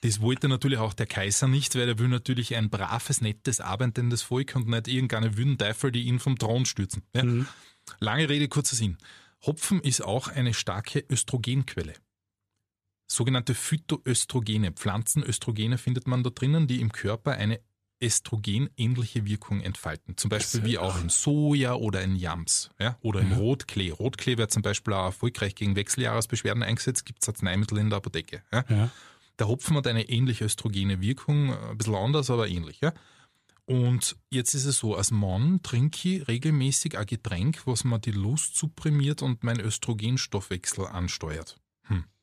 Das wollte natürlich auch der Kaiser nicht, weil er will natürlich ein braves, nettes, arbeitendes Volk und nicht irgendeine wütende die ihn vom Thron stürzen. Ja? Mhm. Lange Rede, kurzer Sinn. Hopfen ist auch eine starke Östrogenquelle, sogenannte Phytoöstrogene, Pflanzenöstrogene findet man da drinnen, die im Körper eine östrogenähnliche Wirkung entfalten, zum Beispiel ja wie echt. auch in Soja oder in Jams ja? oder in mhm. Rotklee. Rotklee wird zum Beispiel auch erfolgreich gegen Wechseljahresbeschwerden eingesetzt, gibt es Arzneimittel in der Apotheke. Ja? Ja. Der Hopfen hat eine ähnliche östrogene Wirkung, ein bisschen anders, aber ähnlich, ja? Und jetzt ist es so, als Mann trinke ich regelmäßig ein Getränk, was mir die Lust supprimiert und meinen Östrogenstoffwechsel ansteuert. Hm.